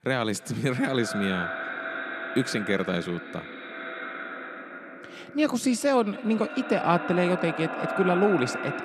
realismia, yksinkertaisuutta. Niinku siis se on, niinku itse ajattelen jotenkin, että et kyllä luulisi, että